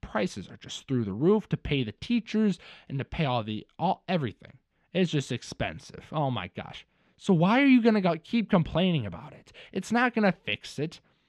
prices are just through the roof to pay the teachers and to pay all the all, everything it's just expensive oh my gosh so why are you going to keep complaining about it it's not going to fix it